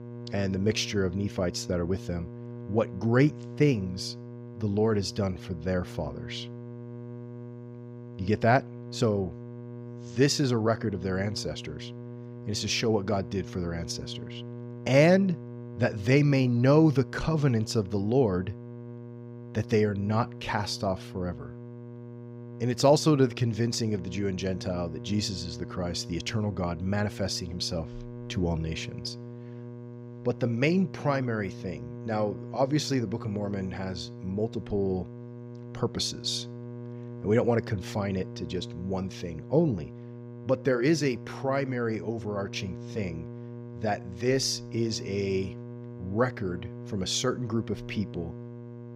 and the mixture of Nephites that are with them, what great things the Lord has done for their fathers. You get that? So this is a record of their ancestors and it's to show what God did for their ancestors and that they may know the covenants of the Lord. That they are not cast off forever. And it's also to the convincing of the Jew and Gentile that Jesus is the Christ, the eternal God, manifesting himself to all nations. But the main primary thing now, obviously, the Book of Mormon has multiple purposes, and we don't want to confine it to just one thing only. But there is a primary overarching thing that this is a record from a certain group of people.